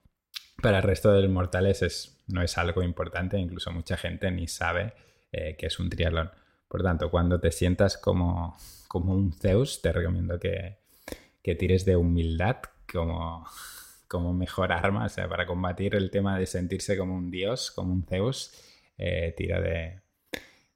para el resto, resto de los mortales es, no es algo importante. Incluso mucha gente ni sabe eh, que es un triatlón. Por tanto, cuando te sientas como, como un Zeus, te recomiendo que, que tires de humildad. como como mejor arma, o sea, para combatir el tema de sentirse como un dios, como un Zeus, eh, tira de,